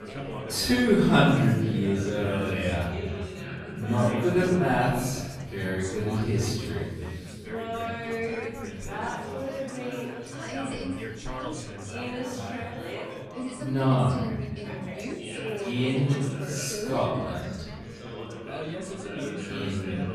200 years earlier. Not Oi. good at maths, very good at history. So that would have been in Australia? No. Okay. In Scotland, in